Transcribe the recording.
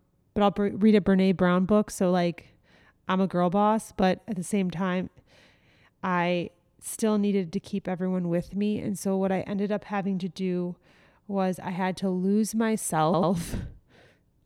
But I'll read a Brene Brown book, so like I'm a girl boss, but at the same time. I still needed to keep everyone with me. And so, what I ended up having to do was, I had to lose myself